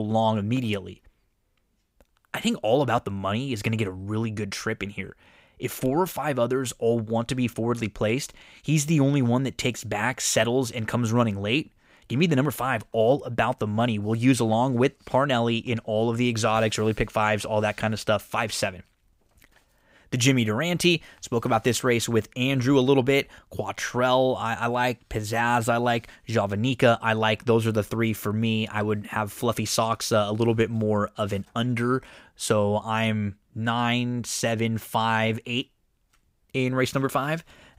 long immediately i think all about the money is going to get a really good trip in here if four or five others all want to be forwardly placed he's the only one that takes back settles and comes running late give me the number five all about the money we'll use along with parnelli in all of the exotics early pick fives all that kind of stuff five seven the Jimmy Durante spoke about this race with Andrew a little bit. Quatrell, I, I like. Pizzazz, I like. Javanica, I like. Those are the three for me. I would have fluffy socks uh, a little bit more of an under. So I'm nine, seven, five, eight in race number five.